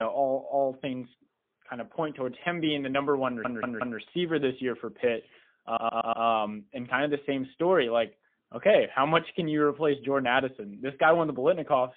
all all things kind of point towards him being the number one receiver this year for Pitt. Um, and kind of the same story. Like, okay, how much can you replace Jordan Addison? This guy won the Bolitnikoff,